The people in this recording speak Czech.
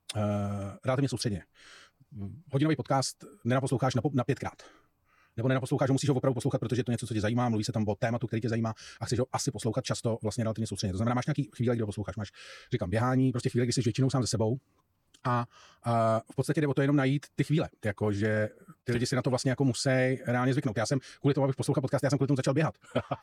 relativně soustředně hodinový podcast nenaposloucháš na, na pětkrát nebo nenaposloucháš že musíš ho opravdu poslouchat, protože je to něco, co tě zajímá, mluví se tam o tématu, který tě zajímá a chceš ho asi poslouchat často, vlastně relativně soustředně. To znamená, máš nějaký chvíle, kdy ho posloucháš. Máš, říkám, běhání, prostě chvíle, kdy jsi většinou sám se sebou a, a v podstatě jde o to jenom najít ty chvíle, jakože... Ty, lidi si na to vlastně jako musí reálně zvyknout. Já jsem kvůli tomu, abych poslouchal podcast, já jsem kvůli tomu začal běhat.